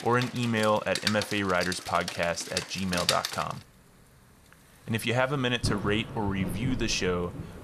or an email at MFAWritersPodcast at gmail.com. And if you have a minute to rate or review the show,